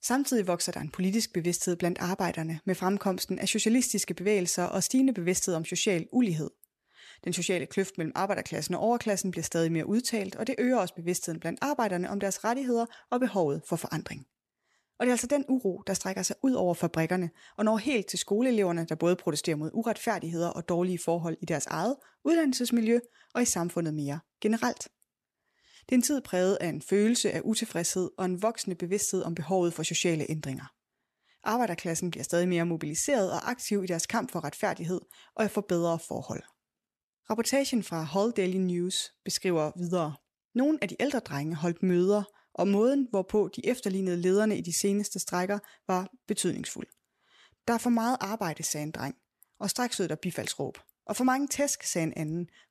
Samtidig vokser der en politisk bevidsthed blandt arbejderne med fremkomsten af socialistiske bevægelser og stigende bevidsthed om social ulighed. Den sociale kløft mellem arbejderklassen og overklassen bliver stadig mere udtalt, og det øger også bevidstheden blandt arbejderne om deres rettigheder og behovet for forandring. Og det er altså den uro, der strækker sig ud over fabrikkerne og når helt til skoleeleverne, der både protesterer mod uretfærdigheder og dårlige forhold i deres eget uddannelsesmiljø og i samfundet mere generelt. Det er en tid præget af en følelse af utilfredshed og en voksende bevidsthed om behovet for sociale ændringer. Arbejderklassen bliver stadig mere mobiliseret og aktiv i deres kamp for retfærdighed og for bedre forhold. Rapportagen fra Hull Daily News beskriver videre. Nogle af de ældre drenge holdt møder og måden, hvorpå de efterlignede lederne i de seneste strækker, var betydningsfuld. Der er for meget arbejde, sagde en dreng, og straks lød der bifaldsråb. Og for mange tæsk, sagde en anden,